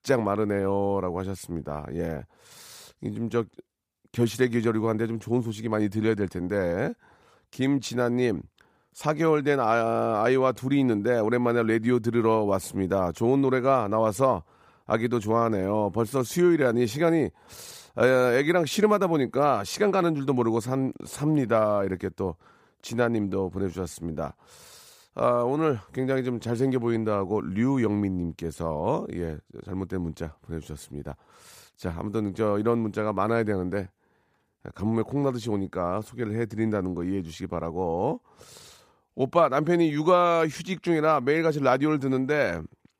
마르네요라고 하셨습니다. 예 요즘 저 결실의 계절이고 한데 좀 좋은 소식이 많이 들려야 될 텐데 김진아님 (4개월) 된 아이와 둘이 있는데 오랜만에 라디오 들으러 왔습니다 좋은 노래가 나와서 아기도 좋아하네요 벌써 수요일이 라니 시간이 아기랑 씨름하다 보니까 시간 가는 줄도 모르고 산, 삽니다 이렇게 또 진아님도 보내주셨습니다 아, 오늘 굉장히 좀 잘생겨 보인다고 류영민 님께서 예 잘못된 문자 보내주셨습니다 자 아무튼 이런 문자가 많아야 되는데 가뭄에 콩나듯이 오니까 소개를 해 드린다는 거 이해해 주시기 바라고. 오빠, 남편이 육아 휴직 중이라 매일같이 라디오를 듣는데